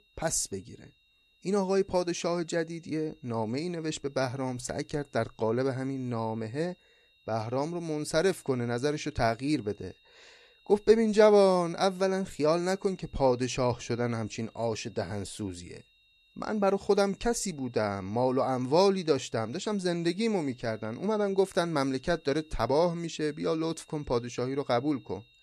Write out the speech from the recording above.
پس بگیره این آقای پادشاه جدیدیه نامه ای نوشت به بهرام سعی کرد در قالب همین نامه بهرام رو منصرف کنه نظرش رو تغییر بده گفت ببین جوان اولا خیال نکن که پادشاه شدن همچین آش دهن سوزیه من برای خودم کسی بودم مال و اموالی داشتم داشتم زندگیمو میکردن اومدن گفتن مملکت داره تباه میشه بیا لطف کن پادشاهی رو قبول کن